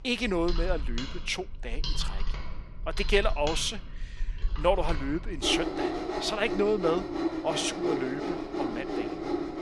ikke noget med at løbe to dage i træk. Og det gælder også, når du har løbet en søndag, så er der ikke noget med at også at skulle løbe om mandagen.